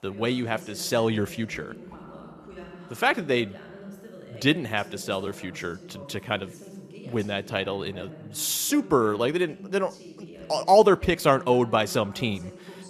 the way you have to sell your future. The fact that they, didn't have to sell their future to, to, kind of win that title in a super, like, they didn't, they don't, all their picks aren't owed by some team,